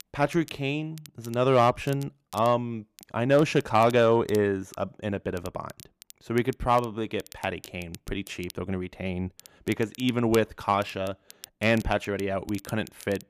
Patrick Kane is another option. Um, I know Chicago is a, in a bit of a bind. So, we could probably get Patty Kane pretty cheap. They're going to retain. Because even with Kasha and Patrick already out, we couldn't fit